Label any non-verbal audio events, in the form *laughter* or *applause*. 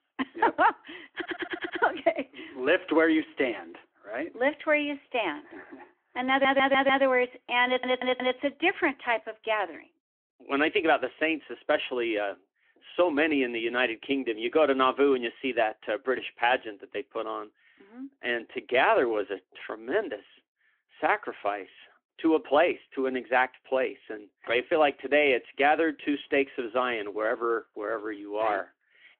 *laughs* okay. Lift where you stand. Right, lift where you stand. In other words, and it's a different type of gathering. When I think about the saints, especially uh, so many in the United Kingdom, you go to Nauvoo and you see that uh, British pageant that they put on, mm-hmm. and to gather was a tremendous sacrifice to a place, to an exact place, and I feel like today it's gathered to stakes of Zion wherever wherever you are. Right.